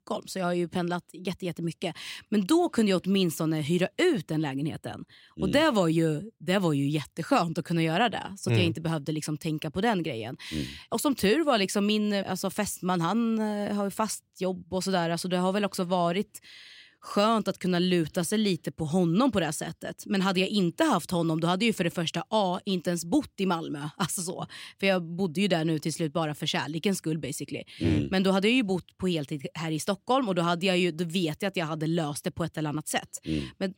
så jag har ju pendlat jättemycket. Men då kunde jag åtminstone hyra ut den lägenheten. Och mm. det, var ju, det var ju jätteskönt att kunna göra det, så att jag mm. inte behövde liksom tänka på den grejen. Mm. Och Som tur var liksom min, alltså festman han har min fast jobb och sådär, så där. Alltså det har väl också varit... Skönt att kunna luta sig lite på honom. på det här sättet, Men hade jag inte haft honom då hade jag för det första, ah, inte ens bott i Malmö. alltså så. för Jag bodde ju där nu till slut bara för kärlekens skull. Basically. Men då hade jag ju bott på heltid här i Stockholm och då hade jag ju då vet jag att jag hade löst det på ett eller annat sätt. Men